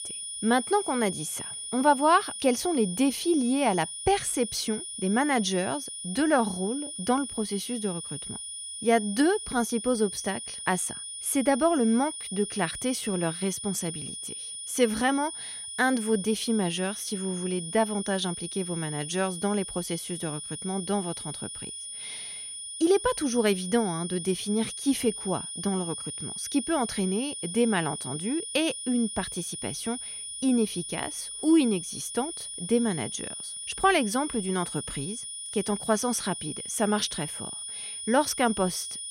Maintenant qu'on a dit ça, on va voir quels sont les défis liés à la perception des managers de leur rôle dans le processus de recrutement. Il y a deux principaux obstacles à ça. C'est d'abord le manque de clarté sur leurs responsabilités. C'est vraiment un de vos défis majeurs si vous voulez davantage impliquer vos managers dans les processus de recrutement dans votre entreprise. Il n'est pas toujours évident hein, de définir qui fait quoi dans le recrutement, ce qui peut entraîner des malentendus et une participation inefficace ou inexistante des managers. Je prends l'exemple d'une entreprise qui est en croissance rapide, ça marche très fort. Lorsqu'un poste